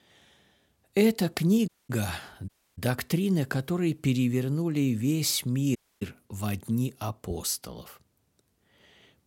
Эта книга- Доктрины, которой перевернули весь мир в одни апостолов.